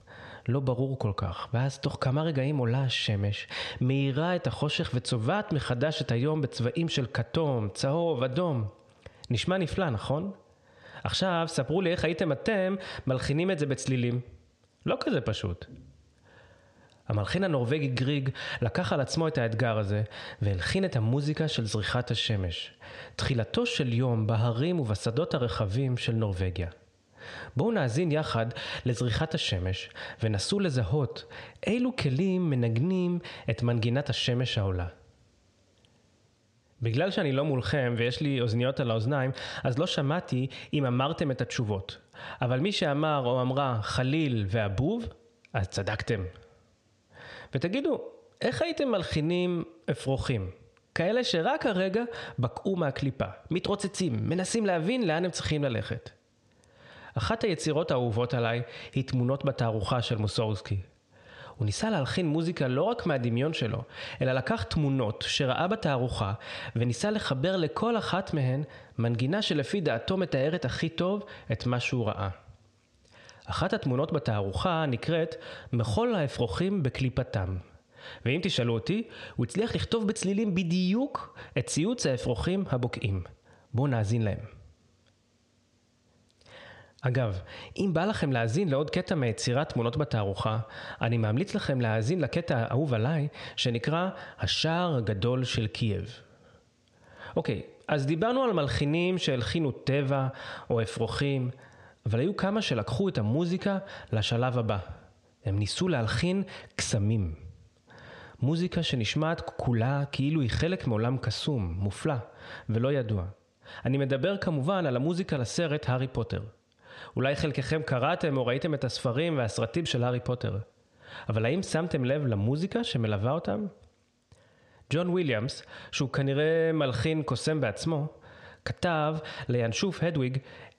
לא ברור כל כך, ואז תוך כמה רגעים עולה השמש, מאירה את החושך וצובעת מחדש את היום בצבעים של כתום, צהוב, אדום. נשמע נפלא, נכון? עכשיו, ספרו לי איך הייתם אתם מלחינים את זה בצלילים. לא כזה פשוט. המלחין הנורבגי גריג לקח על עצמו את האתגר הזה והלחין את המוזיקה של זריחת השמש. תחילתו של יום בהרים ובשדות הרחבים של נורבגיה. בואו נאזין יחד לזריחת השמש ונסו לזהות אילו כלים מנגנים את מנגינת השמש העולה. בגלל שאני לא מולכם ויש לי אוזניות על האוזניים, אז לא שמעתי אם אמרתם את התשובות. אבל מי שאמר או אמרה חליל והבוב, אז צדקתם. ותגידו, איך הייתם מלחינים אפרוחים? כאלה שרק הרגע בקעו מהקליפה, מתרוצצים, מנסים להבין לאן הם צריכים ללכת. אחת היצירות האהובות עליי היא תמונות בתערוכה של מוסורסקי. הוא ניסה להלחין מוזיקה לא רק מהדמיון שלו, אלא לקח תמונות שראה בתערוכה וניסה לחבר לכל אחת מהן מנגינה שלפי דעתו מתארת הכי טוב את מה שהוא ראה. אחת התמונות בתערוכה נקראת "מכל האפרוחים בקליפתם", ואם תשאלו אותי, הוא הצליח לכתוב בצלילים בדיוק את ציוץ האפרוחים הבוקעים. בואו נאזין להם. אגב, אם בא לכם להאזין לעוד קטע מיצירת תמונות בתערוכה, אני ממליץ לכם להאזין לקטע האהוב עליי, שנקרא "השער הגדול של קייב". אוקיי, אז דיברנו על מלחינים שהלחינו טבע או אפרוחים, אבל היו כמה שלקחו את המוזיקה לשלב הבא. הם ניסו להלחין קסמים. מוזיקה שנשמעת כולה כאילו היא חלק מעולם קסום, מופלא ולא ידוע. אני מדבר כמובן על המוזיקה לסרט הארי פוטר. אולי חלקכם קראתם או ראיתם את הספרים והסרטים של הארי פוטר, אבל האם שמתם לב למוזיקה שמלווה אותם? ג'ון וויליאמס, שהוא כנראה מלחין קוסם בעצמו, כתב לינשוף הדוויג